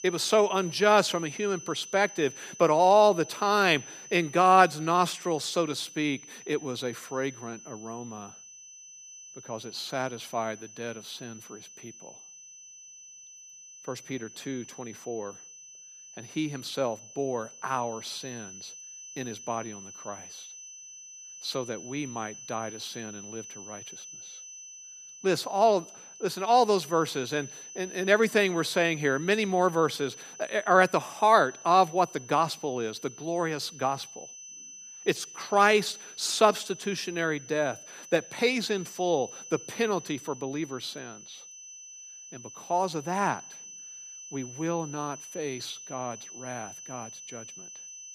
It was so unjust from a human perspective, but all the time in God's nostrils, so to speak, it was a fragrant aroma because it satisfied the debt of sin for his people. 1 Peter 2 24, and he himself bore our sins in his body on the Christ so that we might die to sin and live to righteousness. Listen, all, of, listen, all those verses and, and, and everything we're saying here, many more verses, are at the heart of what the gospel is, the glorious gospel. It's Christ's substitutionary death that pays in full the penalty for believers' sins. And because of that, we will not face God's wrath, God's judgment